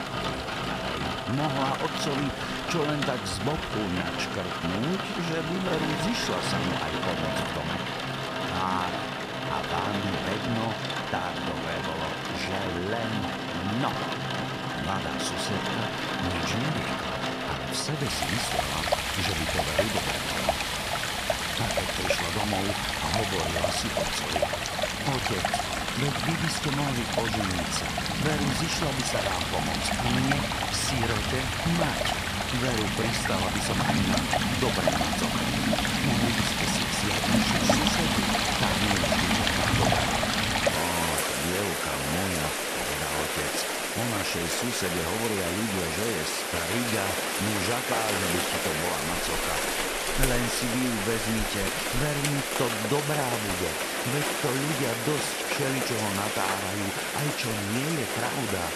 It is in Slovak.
hovorila ďalej, mohla otcovi čo len tak z boku načkrtnúť, že by veru zišla sa mu aj pomoc v dome. Ach, a vám by vedno tak dobre bolo, že len no. Mladá susedka nič neriekla, ale v sebe si myslela, že by to veru dobre bolo. A keď prišla domov, hovorila si otcovi. Otec, veď vy by ste mohli oženiť sa. Veru, zišla by sa vám pomoc a mne, sírote, mať. Veru, pristala by som aj na dobrej macoche. Mohli by ste si vziať našu susedu, tá mi je vždy taká dobrá. Och, dievka moja, povedal otec, o našej susede hovoria ľudia, že je starýga, nuž že by ti to bola macocha. Len si vy ju vezmite, veru mi to dobrá bude. Veď to ľudia dosť všeli, čo natárajú, aj čo nie je pravda.